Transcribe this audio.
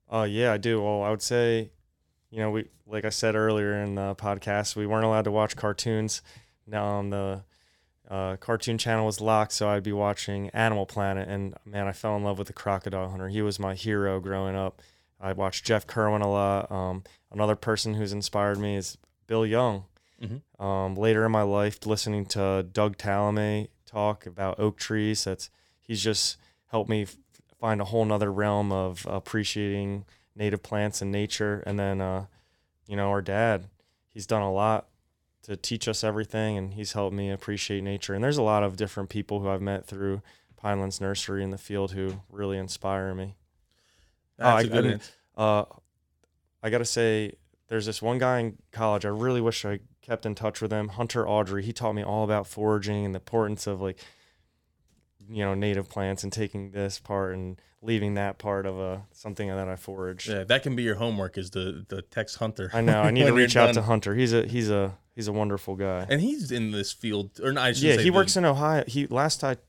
Uh yeah, I do. Well, I would say, you know, we like I said earlier in the podcast, we weren't allowed to watch cartoons now on the uh, cartoon channel was locked so I'd be watching Animal Planet and man I fell in love with the crocodile hunter he was my hero growing up I watched Jeff Kerwin a lot um, another person who's inspired me is Bill Young mm-hmm. um, later in my life listening to Doug Tallamy talk about oak trees that's he's just helped me f- find a whole another realm of appreciating native plants and nature and then uh, you know our dad he's done a lot to teach us everything and he's helped me appreciate nature. And there's a lot of different people who I've met through Pinelands Nursery in the field who really inspire me. That's uh, I, a good I, uh I gotta say there's this one guy in college I really wish I kept in touch with him, Hunter Audrey. He taught me all about foraging and the importance of like you know native plants and taking this part and leaving that part of a something that I forage. Yeah, that can be your homework. Is the the text hunter? I know I need to reach out to Hunter. He's a he's a he's a wonderful guy. And he's in this field. Or no, I yeah, he works the, in Ohio. He last I